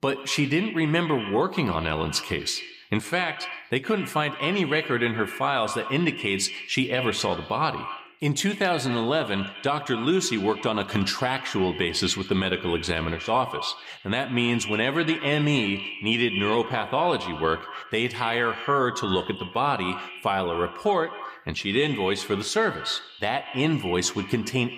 but she didn't remember working on Ellen's case. In fact, they couldn't find any record in her files that indicates she ever saw the body. In 2011, Dr. Lucy worked on a contractual basis with the medical examiner's office. And that means whenever the ME needed neuropathology work, they'd hire her to look at the body, file a report, and she'd invoice for the service. That invoice would contain